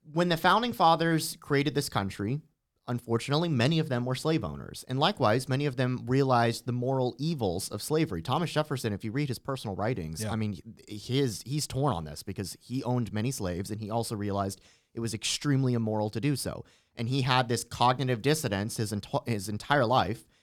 when the founding fathers created this country... Unfortunately, many of them were slave owners, and likewise, many of them realized the moral evils of slavery. Thomas Jefferson, if you read his personal writings, yeah. I mean, he is, he's torn on this because he owned many slaves, and he also realized it was extremely immoral to do so. And he had this cognitive dissonance his ent- his entire life,